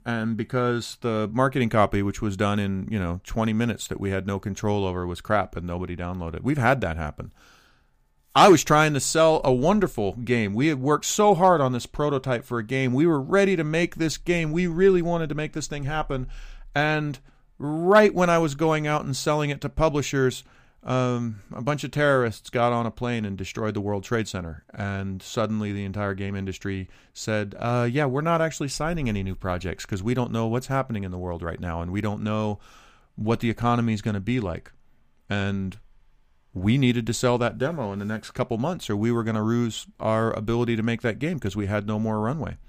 and because the marketing copy which was done in, you know, 20 minutes that we had no control over was crap and nobody downloaded it. We've had that happen. I was trying to sell a wonderful game. We had worked so hard on this prototype for a game. We were ready to make this game. We really wanted to make this thing happen. And right when I was going out and selling it to publishers, um, a bunch of terrorists got on a plane and destroyed the World Trade Center. And suddenly the entire game industry said, uh, Yeah, we're not actually signing any new projects because we don't know what's happening in the world right now. And we don't know what the economy is going to be like. And we needed to sell that demo in the next couple months or we were going to lose our ability to make that game because we had no more runway.